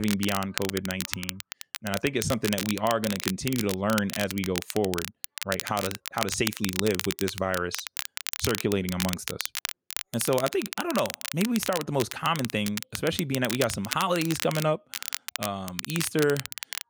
beyond COVID-19. And I think it's something that we are going to continue to learn as we go forward, right? How to how to safely live with this virus circulating amongst us. And so I think, I don't know, maybe we start with the most common thing, especially being that we got some holidays coming up, um, Easter.